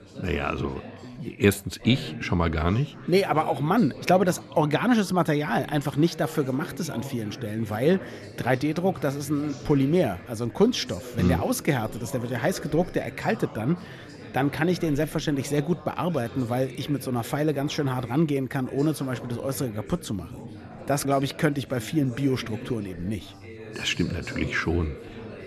Naja, also erstens ich schon mal gar nicht. Nee, aber auch Mann. Ich glaube, dass organisches Material einfach nicht dafür gemacht ist an vielen Stellen, weil 3D-Druck, das ist ein Polymer, also ein Kunststoff. Wenn hm. der ausgehärtet ist, der wird ja heiß gedruckt, der erkaltet dann dann kann ich den selbstverständlich sehr gut bearbeiten, weil ich mit so einer Feile ganz schön hart rangehen kann, ohne zum Beispiel das Äußere kaputt zu machen. Das, glaube ich, könnte ich bei vielen Biostrukturen eben nicht. Das stimmt natürlich schon.